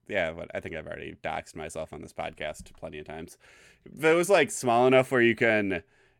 yeah, but i think i've already doxed myself on this podcast plenty of times. but it was like small enough where you can